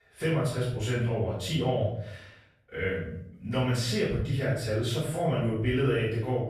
65 procent over 10 år. Øh, når man ser på de her tal, så får man jo et billede af, at det går